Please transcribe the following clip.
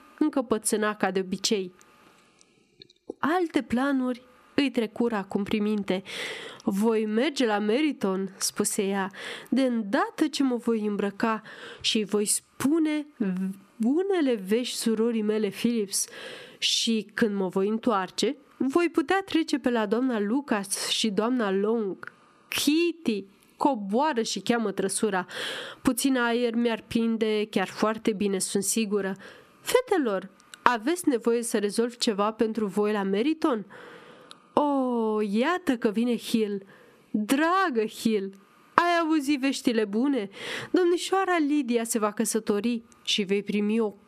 încăpățâna ca de obicei. Alte planuri îi trecura acum priminte. Voi merge la Meriton, spuse ea, de îndată ce mă voi îmbrăca și voi spune mm-hmm. bunele vești surorii mele, Philips, și când mă voi întoarce, voi putea trece pe la doamna Lucas și doamna Long. Kitty, Coboară și cheamă trăsura. Puțin aer mi-ar pinde, chiar foarte bine, sunt sigură. Fetelor, aveți nevoie să rezolvi ceva pentru voi la meriton?" O, oh, iată că vine Hill. Dragă Hill, ai auzit veștile bune? Domnișoara Lydia se va căsători și vei primi o